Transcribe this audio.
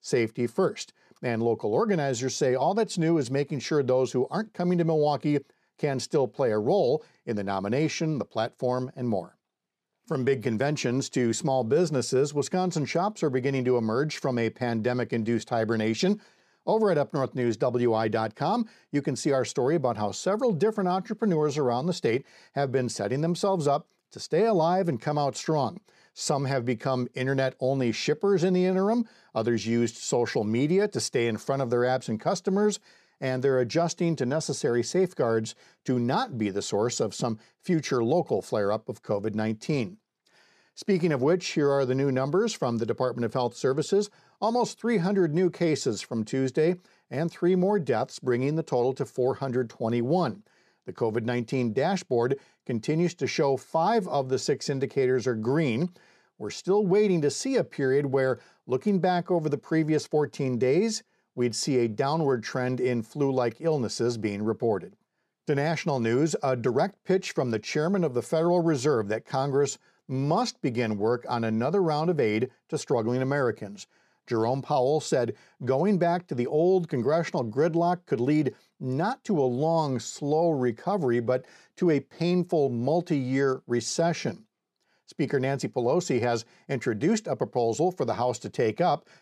safety first. And local organizers say all that's new is making sure those who aren't coming to Milwaukee can still play a role in the nomination, the platform, and more. From big conventions to small businesses, Wisconsin shops are beginning to emerge from a pandemic induced hibernation. Over at UpNorthNewsWI.com, you can see our story about how several different entrepreneurs around the state have been setting themselves up. To stay alive and come out strong. Some have become internet only shippers in the interim. Others used social media to stay in front of their absent customers. And they're adjusting to necessary safeguards to not be the source of some future local flare up of COVID 19. Speaking of which, here are the new numbers from the Department of Health Services almost 300 new cases from Tuesday and three more deaths, bringing the total to 421. The COVID 19 dashboard continues to show five of the six indicators are green. We're still waiting to see a period where, looking back over the previous 14 days, we'd see a downward trend in flu like illnesses being reported. To national news, a direct pitch from the chairman of the Federal Reserve that Congress must begin work on another round of aid to struggling Americans jerome powell said going back to the old congressional gridlock could lead not to a long, slow recovery, but to a painful multi-year recession. speaker nancy pelosi has introduced a proposal for the house to take up,